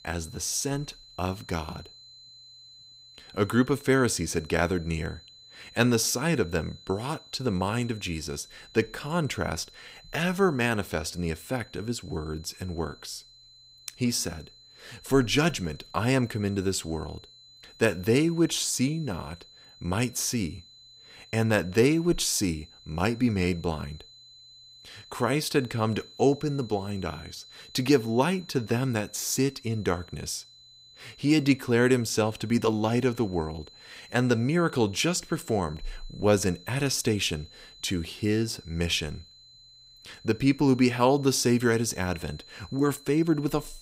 as the sent of God. A group of Pharisees had gathered near, and the sight of them brought to the mind of Jesus the contrast ever manifest in the effect of his words and works. He said, For judgment I am come into this world, that they which see not might see, and that they which see might be made blind. Christ had come to open the blind eyes, to give light to them that sit in darkness. He had declared Himself to be the light of the world, and the miracle just performed was an attestation to His mission. The people who beheld the Savior at His advent were favored with a